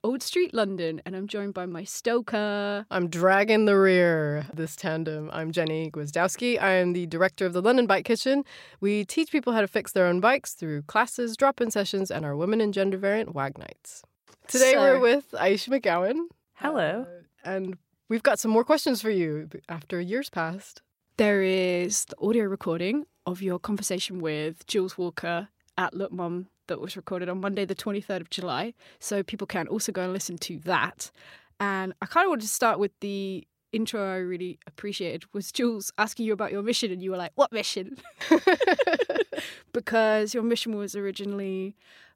Old Street, London. And I'm joined by my stoker. I'm dragging the rear this tandem. I'm Jenny Gwizdowski. I am the director of the London Bike Kitchen. We teach people how to fix their own bikes through classes, drop-in sessions and our women and gender variant, Wag Nights. Today so, we're with Aisha McGowan. Hello. Uh, and we've got some more questions for you after years passed. There is the audio recording of your conversation with Jules Walker at Look Mom that was recorded on Monday the twenty third of July. So people can also go and listen to that. And I kind of wanted to start with the intro. I really appreciated was Jules asking you about your mission, and you were like, "What mission?" because your mission was originally